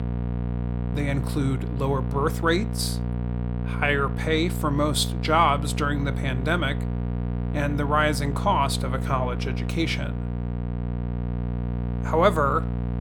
They include lower birth rates. Higher pay for most jobs during the pandemic, and the rising cost of a college education. However,